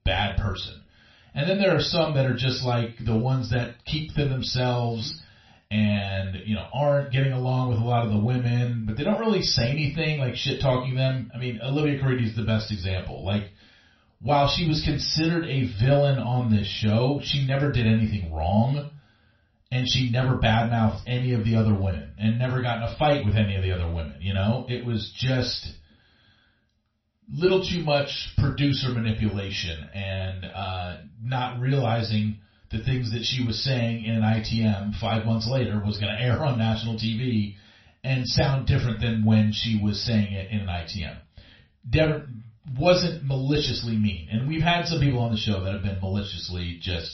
bad person and then there are some that are just like the ones that keep to themselves and you know aren't getting along with a lot of the women but they don't really say anything like shit talking them i mean olivia Caridi is the best example like while she was considered a villain on this show she never did anything wrong and she never badmouthed any of the other women and never got in a fight with any of the other women, you know? It was just little too much producer manipulation and uh, not realizing the things that she was saying in an ITM five months later was gonna air on national T V and sound different than when she was saying it in an ITM. Devon wasn't maliciously mean. And we've had some people on the show that have been maliciously